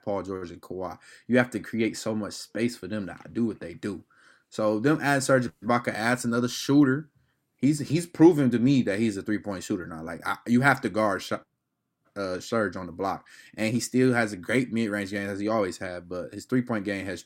Paul George and Kawhi. You have to create so much space for them to do what they do. So them add Serge Ibaka adds another shooter. He's, he's proven to me that he's a three-point shooter now. Like, I, you have to guard sh- uh, Serge on the block. And he still has a great mid-range game, as he always had. But his three-point game has